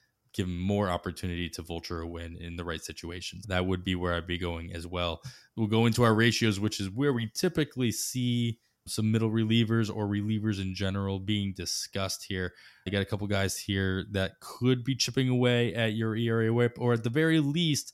give him more opportunity to vulture a win in the right situation. That would be where I'd be going as well. We'll go into our ratios, which is where we typically see some middle relievers or relievers in general being discussed here. I got a couple guys here that could be chipping away at your ERA whip, or at the very least,